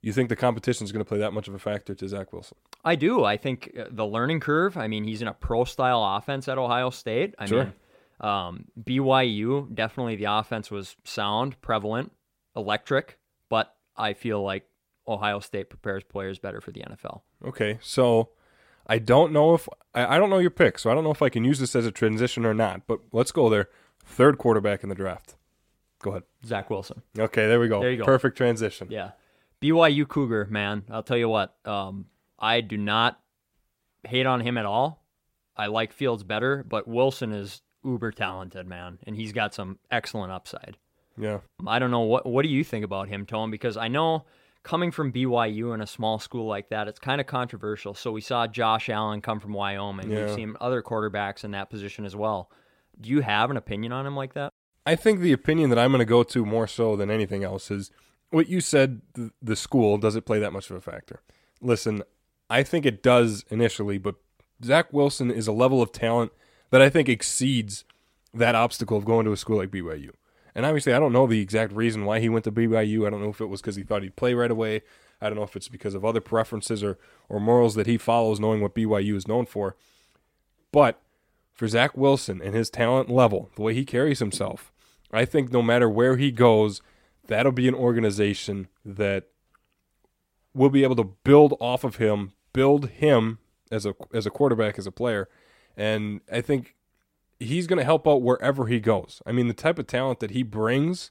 you think the competition is going to play that much of a factor to zach wilson i do i think the learning curve i mean he's in a pro-style offense at ohio state i sure. mean um, byu definitely the offense was sound prevalent electric but i feel like ohio state prepares players better for the nfl okay so i don't know if I, I don't know your pick so i don't know if i can use this as a transition or not but let's go there third quarterback in the draft go ahead zach wilson okay there we go, there you go. perfect transition yeah BYU Cougar, man, I'll tell you what, um, I do not hate on him at all. I like Fields better, but Wilson is uber talented, man, and he's got some excellent upside. Yeah. I don't know, what What do you think about him, Tone? Because I know coming from BYU in a small school like that, it's kind of controversial. So we saw Josh Allen come from Wyoming, and yeah. we've seen other quarterbacks in that position as well. Do you have an opinion on him like that? I think the opinion that I'm going to go to more so than anything else is. What you said, the school, does it play that much of a factor? Listen, I think it does initially, but Zach Wilson is a level of talent that I think exceeds that obstacle of going to a school like BYU. And obviously, I don't know the exact reason why he went to BYU. I don't know if it was because he thought he'd play right away. I don't know if it's because of other preferences or, or morals that he follows, knowing what BYU is known for. But for Zach Wilson and his talent level, the way he carries himself, I think no matter where he goes, That'll be an organization that will be able to build off of him, build him as a as a quarterback as a player, and I think he's going to help out wherever he goes. I mean, the type of talent that he brings,